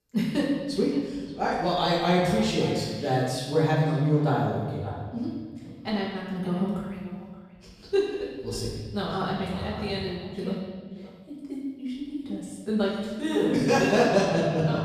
Sweet. All right. Well, I, I appreciate that we're having a real dialogue here. Mm-hmm. Oh. And I'm not going to go home crying. we'll see. No, uh, I and mean, the at ran. the end of July. And then you should need us. And like, just, oh